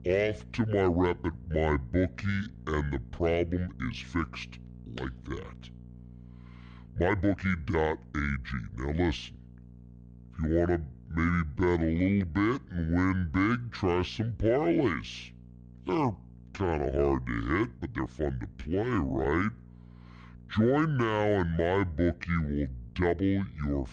off to my rep at my bookie, and the problem is fixed like that. MyBookie.ag. Now listen, if you want to maybe bet a little bit and win big, try some parlays. They're kind of hard to hit, but they're fun to play, right? Join now, and MyBookie will double your